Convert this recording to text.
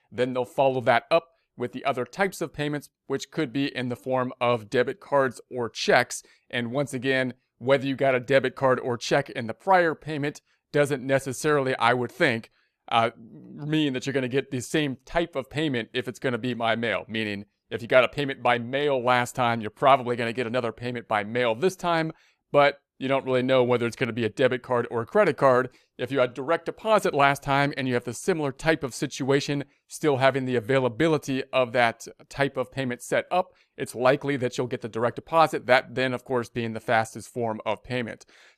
Then they'll follow that up with the other types of payments, which could be in the form of debit cards or checks. And once again, whether you got a debit card or check in the prior payment doesn't necessarily, I would think. Uh, mean that you're going to get the same type of payment if it's going to be by mail. Meaning, if you got a payment by mail last time, you're probably going to get another payment by mail this time, but you don't really know whether it's going to be a debit card or a credit card. If you had direct deposit last time and you have the similar type of situation, still having the availability of that type of payment set up. It's likely that you'll get the direct deposit, that then, of course, being the fastest form of payment.